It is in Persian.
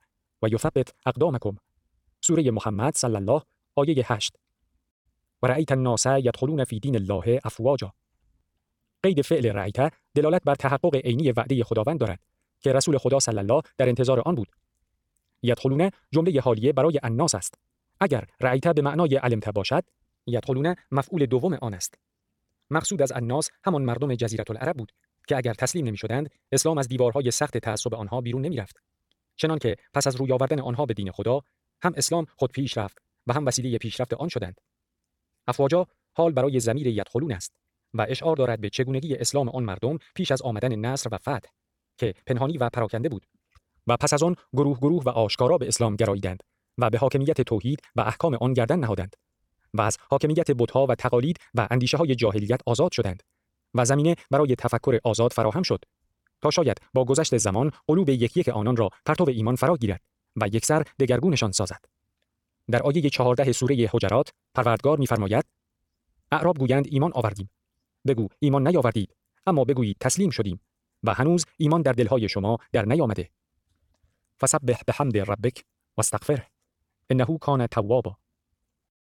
و یثبت اقدامكم سوره محمد صلی الله آیه هشت و رأیت الناس یدخلون فی دین الله افواجا قید فعل رأیت دلالت بر تحقق عینی وعده خداوند دارد که رسول خدا صلی الله در انتظار آن بود یدخلونه جمله حالیه برای انناس است. اگر رعیت به معنای علمته باشد، یدخلونه مفعول دوم آن است. مقصود از انناس همان مردم جزیرت العرب بود که اگر تسلیم نمی شدند، اسلام از دیوارهای سخت تعصب آنها بیرون نمی رفت. چنان که پس از آوردن آنها به دین خدا، هم اسلام خود پیش رفت و هم وسیله پیشرفت آن شدند. افواجا حال برای زمیر یدخلون است و اشعار دارد به چگونگی اسلام آن مردم پیش از آمدن نصر و فتح که پنهانی و پراکنده بود و پس از آن گروه گروه و آشکارا به اسلام گراییدند و به حاکمیت توحید و احکام آن گردن نهادند. و از حاکمیت بتها و تقالید و اندیشه های جاهلیت آزاد شدند و زمینه برای تفکر آزاد فراهم شد تا شاید با گذشت زمان قلوب یک یک آنان را پرتو ایمان فرا گیرد و یک سر دگرگونشان سازد. در آیه چهارده سوره حجرات پروردگار میفرماید: اعراب گویند ایمان آوردیم بگو ایمان نیاوردید اما بگویید تسلیم شدیم و هنوز ایمان در دلهای شما در نیامده فسبح به حمد ربک و انه کان توابا